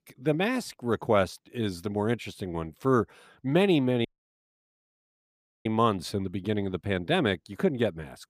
the mask request is the more interesting one. For many many months in the beginning of the pandemic, you couldn't get